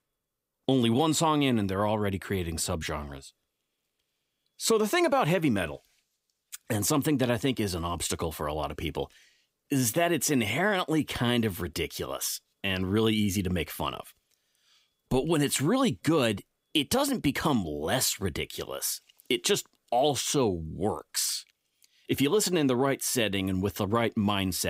only one song in and they're already creating subgenres so the thing about heavy metal and something that i think is an obstacle for a lot of people is that it's inherently kind of ridiculous and really easy to make fun of but when it's really good it doesn't become less ridiculous it just also works if you listen in the right setting and with the right